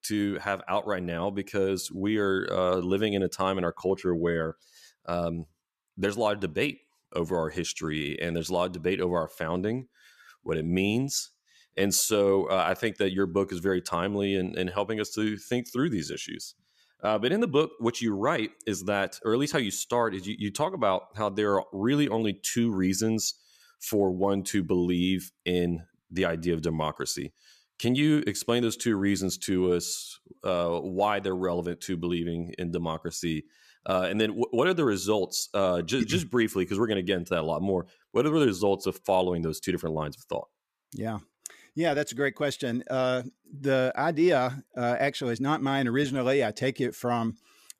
to have out right now because we are uh, living in a time in our culture where um, there's a lot of debate over our history and there's a lot of debate over our founding, what it means. And so uh, I think that your book is very timely in, in helping us to think through these issues. Uh, but in the book, what you write is that, or at least how you start, is you, you talk about how there are really only two reasons for one to believe in the idea of democracy. Can you explain those two reasons to us uh, why they're relevant to believing in democracy? Uh, and then wh- what are the results, uh, just, mm-hmm. just briefly, because we're going to get into that a lot more, what are the results of following those two different lines of thought? Yeah. Yeah, that's a great question. Uh, the idea uh, actually is not mine originally. I take it from